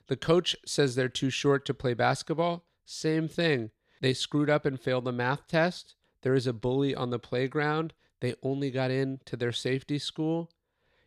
the coach says they're too short to play basketball same thing they screwed up and failed the math test there is a bully on the playground they only got in to their safety school